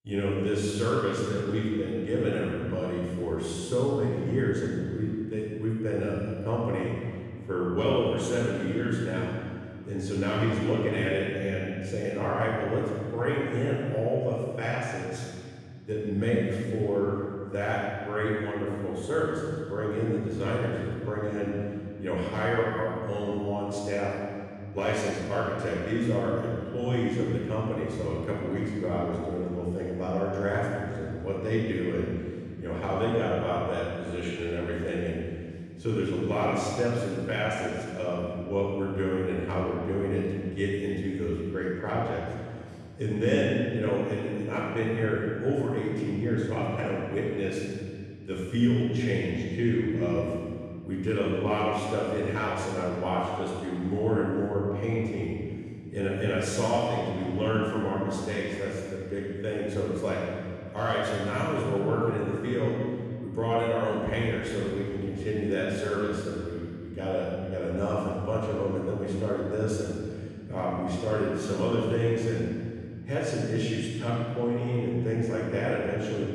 you know this service that we've been giving everybody for so many years i mean we, they, we've been a, a company for well over 70 years now and so now he's looking at it and saying, "All right, well let's bring in all the facets that make for that great wonderful service. Let's bring in the designers, let's bring in, you know, hire our own on-staff licensed architect. These are employees of the company. So a couple of weeks ago I was doing a little thing about our drafters and what they do and, you know, how they got about that position and everything and so there's a lot of steps and facets of what we're doing and how we're doing it to get into those great projects and then you know and and i've been here over 18 years so i've kind of witnessed the field change too of we did a lot of stuff in house and i watched us do more and more painting a, and i saw things we learned from our mistakes that's the big thing so it's like all right so now as we're working in the field we brought in our own painters so that we can continue that service, and we, we got a we got enough and a bunch of them, and then we started this, and um, we started some other things, and had some issues tuck pointing and things like that. Eventually,